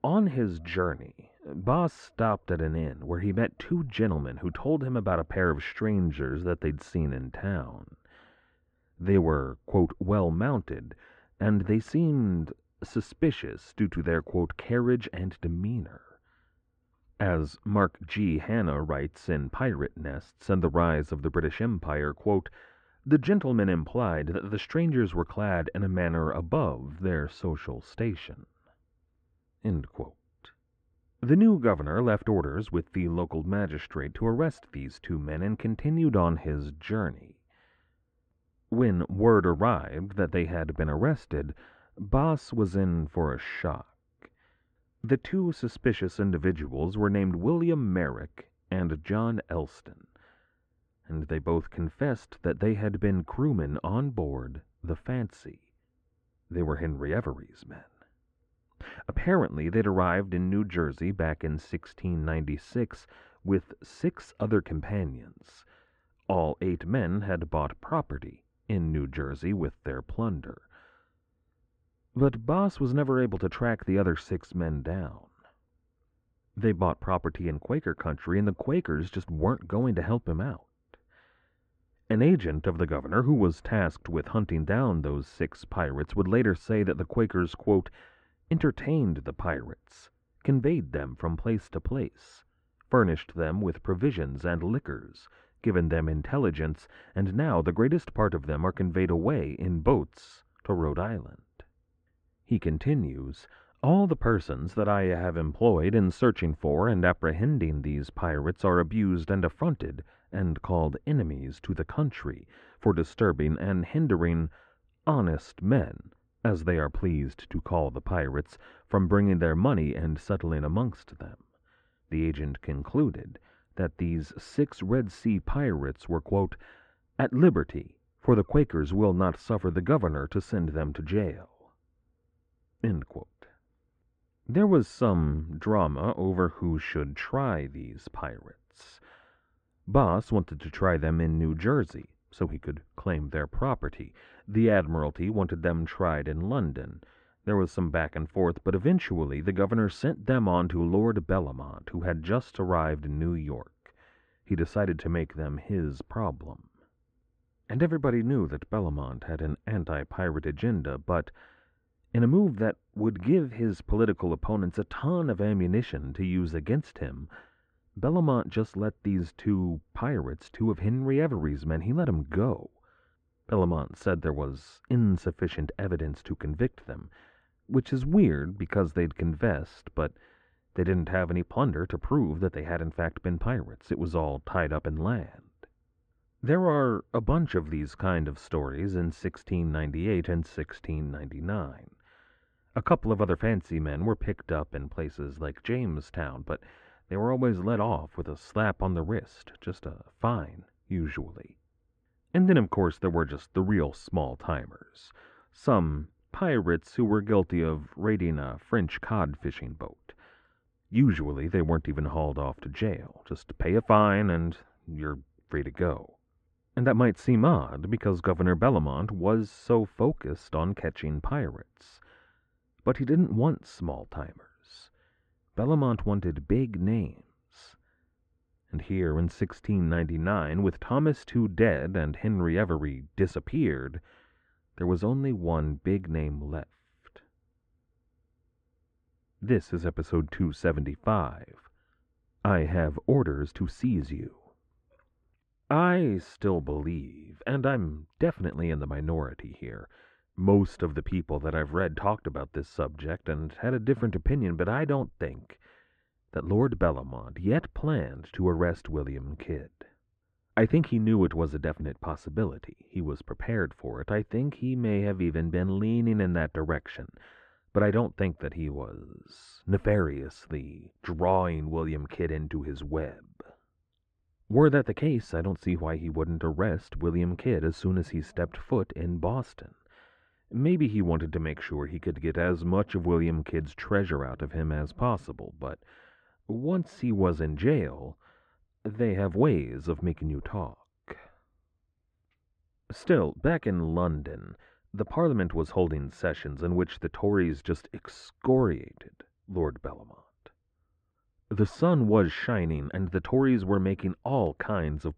On his journey, boss stopped at an inn where he met two gentlemen who told him about a pair of strangers that they'd seen in town. they were well mounted and they seemed suspicious due to their quote, carriage and demeanor as mark g hanna writes in pirate nests and the rise of the british empire quote, the gentlemen implied that the strangers were clad in a manner above their social station. End quote. The new governor left orders with the local magistrate to arrest these two men and continued on his journey. When word arrived that they had been arrested, Boss was in for a shock. The two suspicious individuals were named William Merrick and John Elston, and they both confessed that they had been crewmen on board the Fancy. They were Henry Every's men. Apparently, they'd arrived in New Jersey back in 1696 with six other companions. All eight men had bought property in New Jersey with their plunder. But Boss was never able to track the other six men down. They bought property in Quaker country, and the Quakers just weren't going to help him out. An agent of the governor who was tasked with hunting down those six pirates would later say that the Quakers, quote, Entertained the pirates, conveyed them from place to place, furnished them with provisions and liquors, given them intelligence, and now the greatest part of them are conveyed away in boats to Rhode Island. He continues, All the persons that I have employed in searching for and apprehending these pirates are abused and affronted, and called enemies to the country, for disturbing and hindering honest men. As they are pleased to call the pirates from bringing their money and settling amongst them, the agent concluded that these six Red Sea pirates were, quote, at liberty for the Quakers will not suffer the governor to send them to jail, end quote. There was some drama over who should try these pirates. Boss wanted to try them in New Jersey. So he could claim their property. The Admiralty wanted them tried in London. There was some back and forth, but eventually the governor sent them on to Lord Bellamont, who had just arrived in New York. He decided to make them his problem. And everybody knew that Bellamont had an anti pirate agenda, but in a move that would give his political opponents a ton of ammunition to use against him, Bellomont just let these two pirates, two of Henry Avery's men, he let them go. Bellomont said there was insufficient evidence to convict them, which is weird because they'd confessed, but they didn't have any plunder to prove that they had, in fact been pirates. It was all tied up in land. There are a bunch of these kind of stories in 1698 and 1699. A couple of other fancy men were picked up in places like Jamestown, but they were always let off with a slap on the wrist. Just a fine, usually. And then, of course, there were just the real small timers. Some pirates who were guilty of raiding a French cod fishing boat. Usually, they weren't even hauled off to jail. Just to pay a fine and you're free to go. And that might seem odd because Governor Bellamont was so focused on catching pirates. But he didn't want small timers. Bellamont wanted big names. And here in sixteen ninety-nine, with Thomas II dead and Henry Every disappeared, there was only one big name left. This is Episode 275. I Have Orders to Seize You. I still believe, and I'm definitely in the minority here. Most of the people that I've read talked about this subject and had a different opinion, but I don't think that Lord Bellamont yet planned to arrest William Kidd. I think he knew it was a definite possibility. He was prepared for it. I think he may have even been leaning in that direction. But I don't think that he was nefariously drawing William Kidd into his web. Were that the case, I don't see why he wouldn't arrest William Kidd as soon as he stepped foot in Boston. Maybe he wanted to make sure he could get as much of William Kidd's treasure out of him as possible, but once he was in jail, they have ways of making you talk. Still, back in London, the Parliament was holding sessions in which the Tories just excoriated Lord Bellamont. The sun was shining, and the Tories were making all kinds of